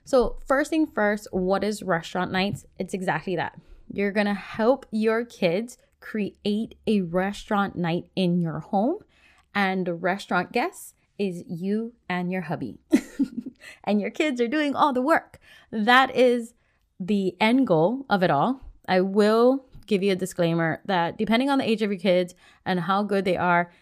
So, first thing first, what is restaurant nights? It's exactly that. You're gonna help your kids create a restaurant night in your home, and restaurant guests is you and your hubby. and your kids are doing all the work that is the end goal of it all i will give you a disclaimer that depending on the age of your kids and how good they are